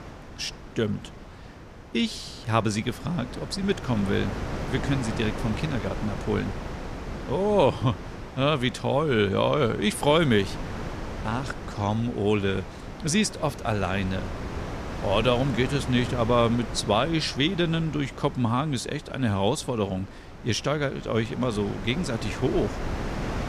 Stimmt. Ich habe sie gefragt, ob sie mitkommen will. Wir können sie direkt vom Kindergarten abholen. Oh! Ja, wie toll, ja, ich freue mich. Ach komm, Ole, sie ist oft alleine. Oh, darum geht es nicht, aber mit zwei Schwedinnen durch Kopenhagen ist echt eine Herausforderung. Ihr steigert euch immer so gegenseitig hoch. Ach,